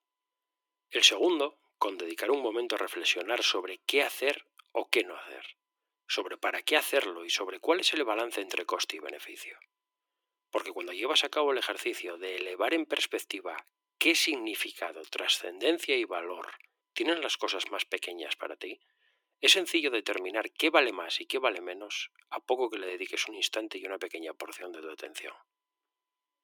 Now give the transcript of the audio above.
El segundo, con dedicar un momento a reflexionar sobre qué hacer o qué no hacer, sobre para qué hacerlo y sobre cuál es el balance entre coste y beneficio. Porque cuando llevas a cabo el ejercicio de elevar en perspectiva qué significado, trascendencia y valor tienen las cosas más pequeñas para ti. Es sencillo determinar qué vale más y qué vale menos a poco que le dediques un instante y una pequeña porción de tu atención.